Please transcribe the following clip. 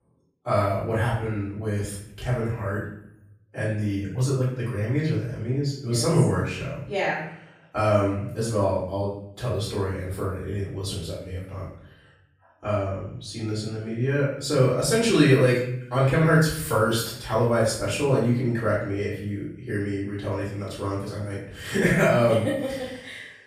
what happened with Kevin Hart and the was it like the Grammys or the Emmys? It was yes. some award show. Yeah. Um, Isabel, I'll, I'll tell the story. And for any of the listeners that may have not um, seen this in the media, so essentially, like. On Kevin Hart's first televised special, and you can correct me if you hear me retell anything that's wrong, because I might. um,